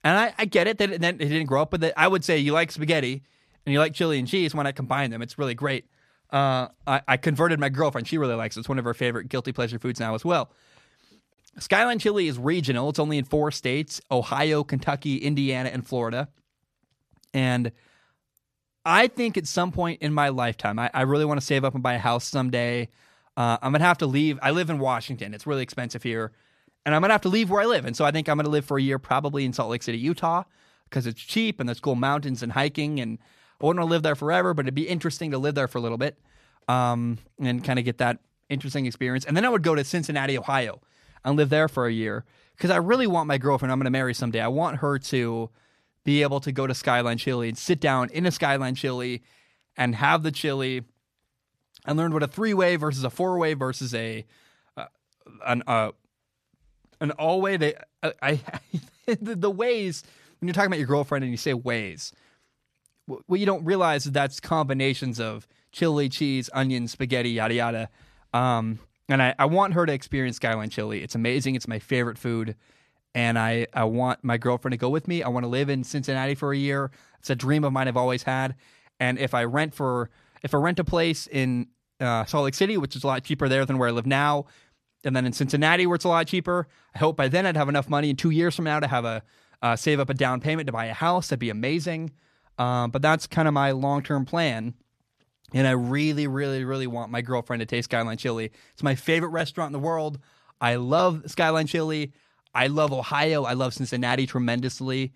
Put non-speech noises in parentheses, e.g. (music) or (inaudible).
and i, I get it that, it that it didn't grow up with it i would say you like spaghetti and you like chili and cheese when i combine them, it's really great. Uh, I, I converted my girlfriend. she really likes it. it's one of her favorite guilty pleasure foods now as well. skyline chili is regional. it's only in four states, ohio, kentucky, indiana, and florida. and i think at some point in my lifetime, i, I really want to save up and buy a house someday. Uh, i'm going to have to leave. i live in washington. it's really expensive here. and i'm going to have to leave where i live. and so i think i'm going to live for a year probably in salt lake city, utah, because it's cheap and there's cool mountains and hiking and i would live there forever but it'd be interesting to live there for a little bit um, and kind of get that interesting experience and then i would go to cincinnati ohio and live there for a year because i really want my girlfriend i'm going to marry someday i want her to be able to go to skyline chili and sit down in a skyline chili and have the chili and learn what a three-way versus a four-way versus a uh, an, uh, an all-way the, uh, I, (laughs) the, the ways when you're talking about your girlfriend and you say ways well you don't realize that that's combinations of chili cheese onion spaghetti yada yada um, and I, I want her to experience skyline chili it's amazing it's my favorite food and I, I want my girlfriend to go with me i want to live in cincinnati for a year it's a dream of mine i've always had and if i rent for if i rent a place in uh, salt lake city which is a lot cheaper there than where i live now and then in cincinnati where it's a lot cheaper i hope by then i'd have enough money in two years from now to have a uh, save up a down payment to buy a house that'd be amazing uh, but that's kind of my long-term plan, and I really, really, really want my girlfriend to taste Skyline Chili. It's my favorite restaurant in the world. I love Skyline Chili. I love Ohio. I love Cincinnati tremendously.